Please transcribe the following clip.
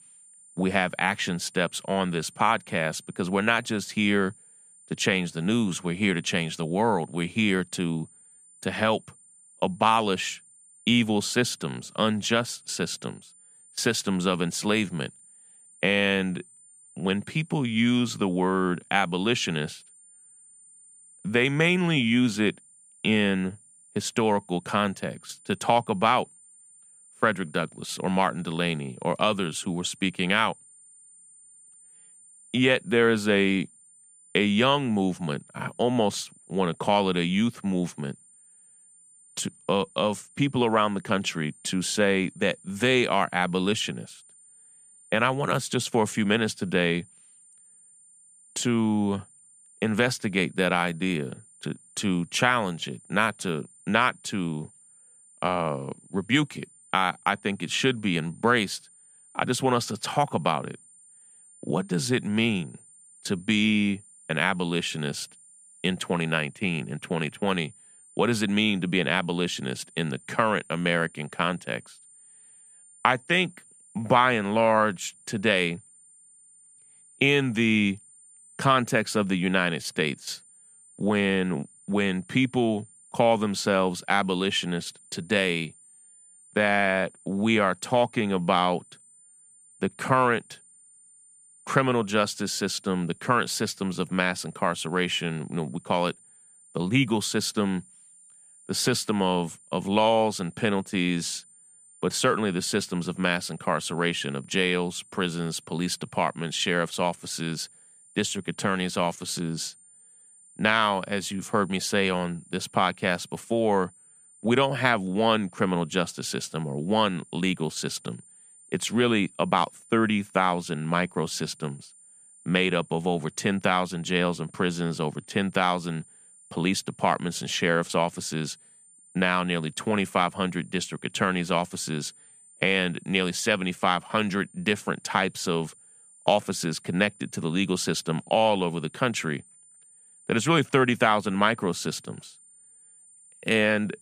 we have action steps on this podcast because we're not just here to change the news we're here to change the world we're here to to help abolish evil systems unjust systems systems of enslavement and when people use the word abolitionist they mainly use it in Historical context to talk about Frederick Douglass or Martin Delaney or others who were speaking out. Yet there is a, a young movement. I almost want to call it a youth movement. To, uh, of people around the country to say that they are abolitionists, and I want us just for a few minutes today. To investigate that idea to to challenge it, not to. Not to uh, rebuke it, I, I think it should be embraced. I just want us to talk about it. What does it mean to be an abolitionist in 2019, in 2020? What does it mean to be an abolitionist in the current American context? I think, by and large, today, in the context of the United States, when when people Call themselves abolitionists today. That we are talking about the current criminal justice system, the current systems of mass incarceration. We call it the legal system, the system of, of laws and penalties, but certainly the systems of mass incarceration of jails, prisons, police departments, sheriff's offices, district attorney's offices. Now, as you've heard me say on this podcast before, we don't have one criminal justice system or one legal system. It's really about 30,000 microsystems made up of over 10,000 jails and prisons, over 10,000 police departments and sheriff's offices, now nearly 2,500 district attorneys' offices, and nearly 7,500 different types of offices connected to the legal system all over the country. That it's really 30,000 microsystems. And